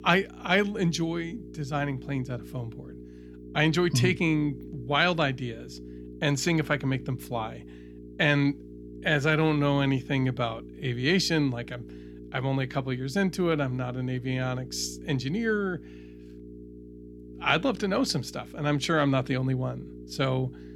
I, I I enjoy designing planes out of foam board. I enjoy taking mm-hmm. wild ideas and seeing if I can make them fly. And as I don't know anything about aviation, like I'm, I'm only a couple of years into it. I'm not an avionics engineer. I'd love to know some stuff, and I'm sure I'm not the only one. So,